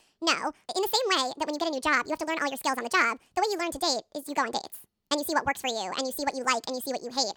no. In the same way that when you get a new job, you have to learn all your skills on the job. The way you learn to date is you go on dates and you see what works for you and you see what you like and you see what you hate.